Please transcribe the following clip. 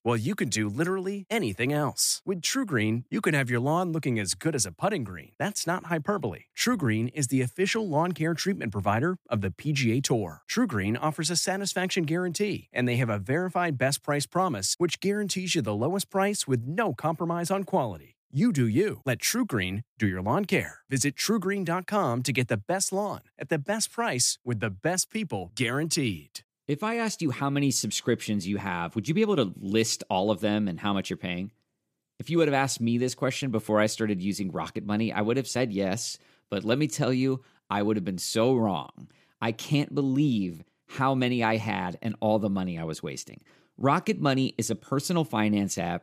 while well, you can do literally anything else. With True Green, you can have your lawn looking as good as a putting green. That's not hyperbole. True green is the official lawn care treatment provider of the PGA Tour. True green offers a satisfaction guarantee, and they have a verified best price promise, which guarantees you the lowest price with no compromise on quality. You do you. Let TrueGreen do your lawn care. Visit truegreen.com to get the best lawn at the best price with the best people guaranteed. If I asked you how many subscriptions you have, would you be able to list all of them and how much you're paying? If you would have asked me this question before I started using Rocket Money, I would have said yes. But let me tell you, I would have been so wrong. I can't believe how many I had and all the money I was wasting. Rocket Money is a personal finance app